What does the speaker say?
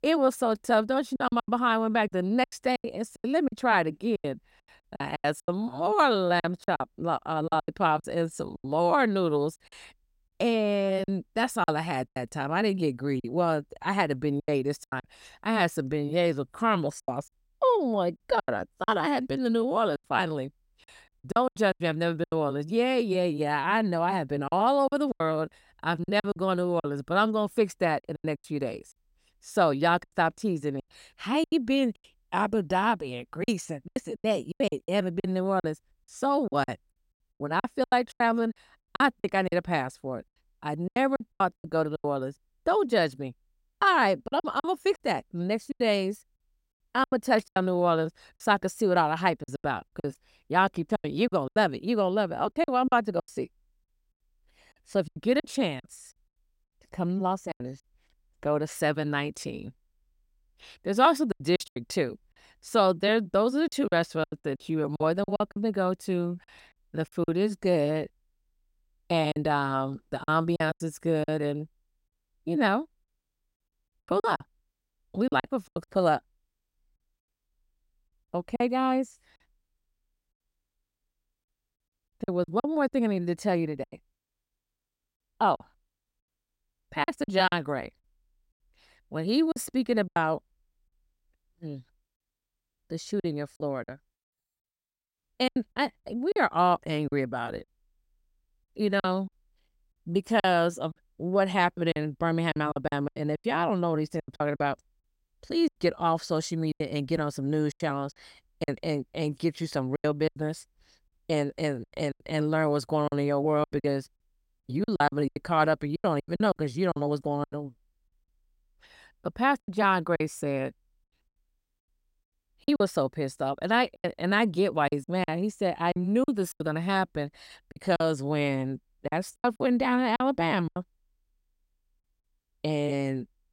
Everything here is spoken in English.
it was so tough don't you know my behind went back the next day and said let me try it again. I had some more lamb chop lo- uh, lollipops and some more noodles, and that's all I had that time. I didn't get greedy. Well, I had a beignet this time. I had some beignets with caramel sauce. Oh my God! I thought I had been to New Orleans finally. Don't judge me. I've never been to New Orleans. Yeah, yeah, yeah. I know. I have been all over the world. I've never gone to New Orleans, but I'm gonna fix that in the next few days. So y'all can stop teasing me. How hey, you been? Abu Dhabi and Greece and this and that. You ain't ever been to New Orleans. So what? When I feel like traveling, I think I need a passport. I never thought to go to New Orleans. Don't judge me. All right, but I'm, I'm going to fix that. next few days, I'm going to touch down New Orleans so I can see what all the hype is about because y'all keep telling me you're going to love it. You're going to love it. Okay, well, I'm about to go see. So if you get a chance to come to Los Angeles, go to 719. There's also the district too. So there those are the two restaurants that you are more than welcome to go to. The food is good and um the ambiance is good and you know pull up. We like when folks pull up. Okay, guys. There was one more thing I needed to tell you today. Oh Pastor John Gray, when he was speaking about Mm. the shooting in florida and I, we are all angry about it you know because of what happened in birmingham alabama and if y'all don't know what these things are talking about please get off social media and get on some news channels and, and, and get you some real business and and, and and learn what's going on in your world because you liable to get caught up and you don't even know because you don't know what's going on. but pastor john gray said. He was so pissed off, and I and, and I get why he's mad. He said, I knew this was going to happen because when that stuff went down in Alabama